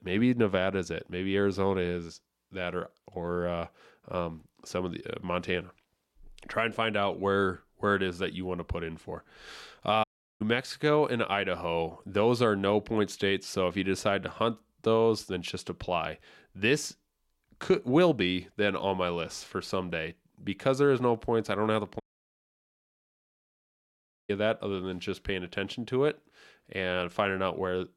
Maybe Nevada is it. Maybe Arizona is that or or uh, um some of the uh, Montana. Try and find out where. Where it is that you want to put in for uh, New Mexico and Idaho, those are no point states. So if you decide to hunt those, then just apply. This could, will be then on my list for someday. Because there is no points, I don't have a plan of that other than just paying attention to it and finding out where.